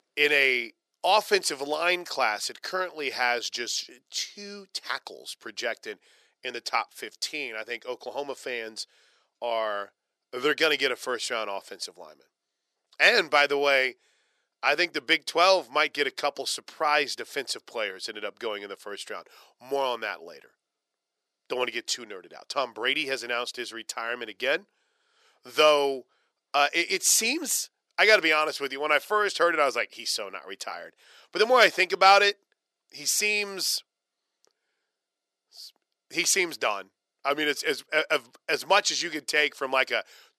in a offensive line class it currently has just two tackles projected in the top 15 i think oklahoma fans are they're going to get a first round offensive lineman and by the way i think the big 12 might get a couple surprise defensive players that ended up going in the first round more on that later don't want to get too nerded out tom brady has announced his retirement again though uh, it, it seems I got to be honest with you. When I first heard it, I was like, "He's so not retired." But the more I think about it, he seems—he seems done. I mean, it's as as much as you could take from like a